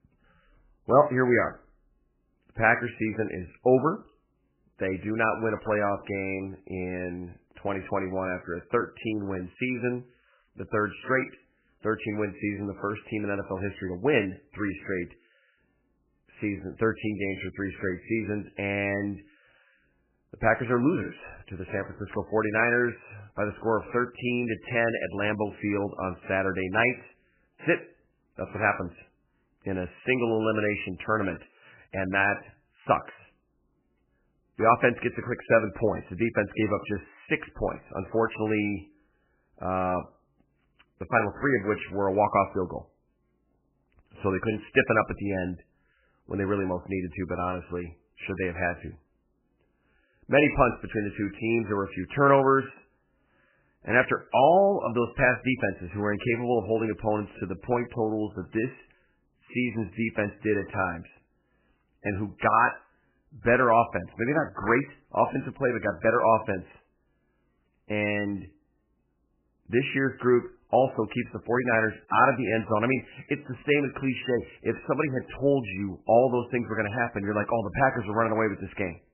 Well, here we are. The Packers season is over. They do not win a playoff game in 2021 after a 13 win season, the third straight 13 win season, the first team in NFL history to win three straight season 13 games for three straight seasons and the packers are losers to the san francisco 49ers by the score of 13 to 10 at lambeau field on saturday night that's it that's what happens in a single elimination tournament and that sucks the offense gets a quick seven points the defense gave up just six points unfortunately uh, the final three of which were a walk-off field goal so they couldn't stiffen up at the end when they really most needed to, but honestly, should they have had to? Many punts between the two teams. There were a few turnovers. And after all of those past defenses, who were incapable of holding opponents to the point totals that this season's defense did at times, and who got better offense maybe not great offensive play, but got better offense and this year's group. Also, keeps the 49ers out of the end zone. I mean, it's the same cliche. If somebody had told you all those things were going to happen, you're like, oh, the Packers are running away with this game.